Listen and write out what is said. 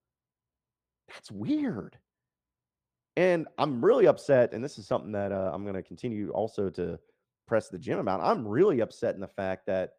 That's weird. And I'm really upset. And this is something that uh, I'm going to continue also to press the gym about. I'm really upset in the fact that